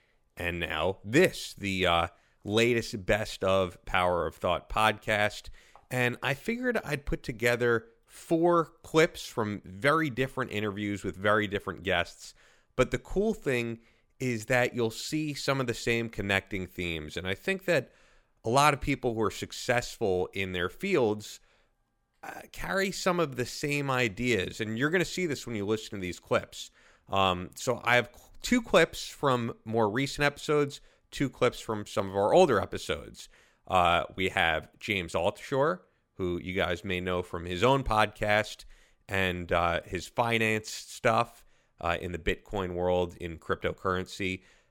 and now this the uh, latest best of power of thought podcast and i figured i'd put together four clips from very different interviews with very different guests but the cool thing is, is that you'll see some of the same connecting themes. And I think that a lot of people who are successful in their fields uh, carry some of the same ideas. And you're going to see this when you listen to these clips. Um, so I have two clips from more recent episodes, two clips from some of our older episodes. Uh, we have James Altshore, who you guys may know from his own podcast and uh, his finance stuff. Uh, in the Bitcoin world, in cryptocurrency.